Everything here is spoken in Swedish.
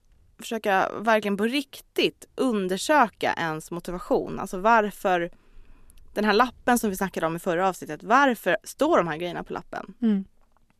försöka verkligen på riktigt undersöka ens motivation. Alltså varför, den här lappen som vi snackade om i förra avsnittet. Varför står de här grejerna på lappen?